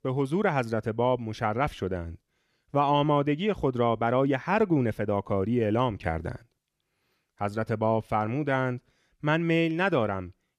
به حضور حضرت باب مشرف شدند و آمادگی خود را برای هر گونه فداکاری اعلام کردند حضرت باب فرمودند من میل ندارم